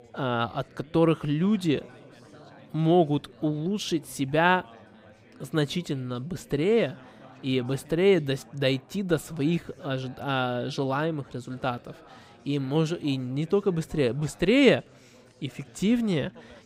от которых люди могут улучшить себя значительно быстрее и быстрее до, дойти до своих желаемых результатов. И, мож, и не только быстрее, быстрее, эффективнее